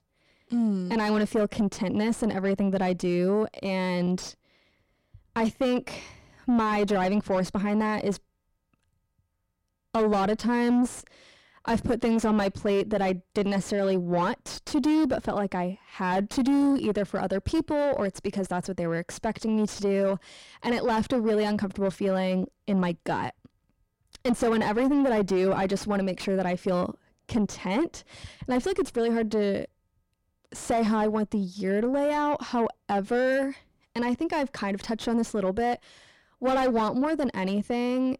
Mm. And I want to feel contentness in everything that I do. And I think my driving force behind that is a lot of times. I've put things on my plate that I didn't necessarily want to do, but felt like I had to do either for other people or it's because that's what they were expecting me to do. And it left a really uncomfortable feeling in my gut. And so, in everything that I do, I just want to make sure that I feel content. And I feel like it's really hard to say how I want the year to lay out. However, and I think I've kind of touched on this a little bit, what I want more than anything